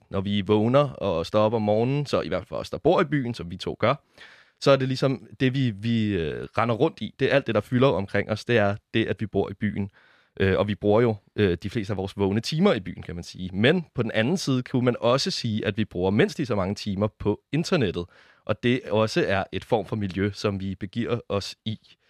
Når vi vågner og står op om morgenen, så i hvert fald for os, der bor i byen, som vi to gør, så er det ligesom det, vi, vi render rundt i. Det er alt det, der fylder omkring os, det er det, at vi bor i byen. Og vi bruger jo de fleste af vores vågne timer i byen, kan man sige. Men på den anden side kunne man også sige, at vi bruger mindst lige så mange timer på internettet. Og det også er et form for miljø, som vi begiver os i.